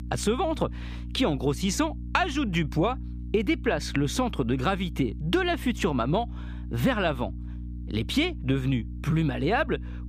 à ce ventre, qui en grossissant ajoute du poids et déplace le centre de gravité de la future maman vers l'avant. Les pieds, devenus plus malléables,